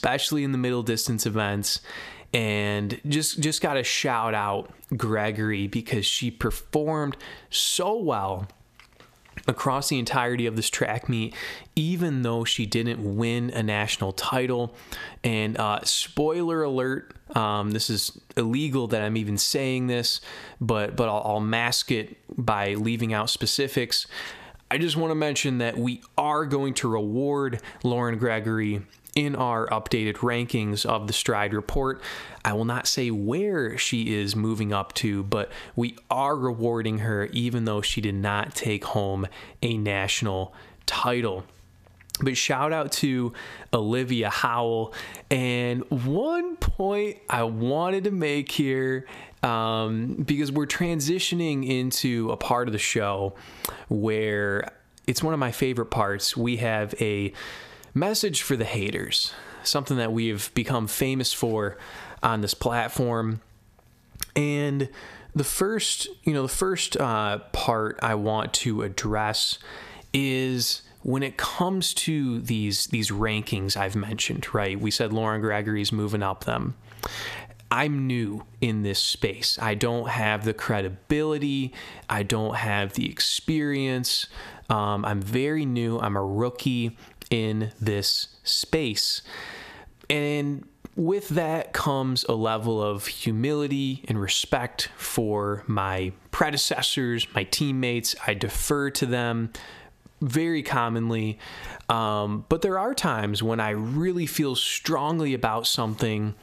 in the middle distance events. And just just gotta shout out Gregory because she performed so well across the entirety of this track meet, even though she didn't win a national title. And uh, spoiler alert. Um, this is illegal that I'm even saying this, but but I'll, I'll mask it by leaving out specifics. I just want to mention that we are going to reward Lauren Gregory in our updated rankings of the Stride Report. I will not say where she is moving up to, but we are rewarding her, even though she did not take home a national title. But shout out to Olivia Howell. And one point I wanted to make here, um, because we're transitioning into a part of the show where it's one of my favorite parts we have a message for the haters something that we've become famous for on this platform and the first you know the first uh, part i want to address is when it comes to these these rankings i've mentioned right we said lauren gregory's moving up them i'm new in this space i don't have the credibility I don't have the experience. Um, I'm very new. I'm a rookie in this space. And with that comes a level of humility and respect for my predecessors, my teammates. I defer to them very commonly. Um, but there are times when I really feel strongly about something